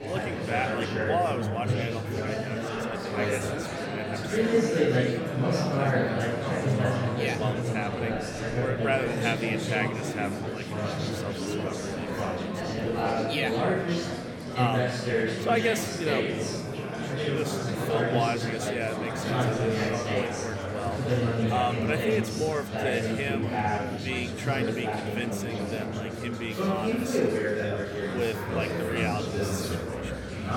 looking back, like while I was watching, I don't think I noticed it. So I think I guess it's I'd have to say it's good because if I if it was bad, I think I would have noticed it. Yeah. while it was happening, or rather than have the antagonist have like a moment of self discovery, like finding something or whatever. Yeah. Um. So I guess you know just film-wise i guess yeah it makes sense it, it, the point worked well um, but i think it's more of to him being trying to be convincing than like him being honest with like the reality of the situation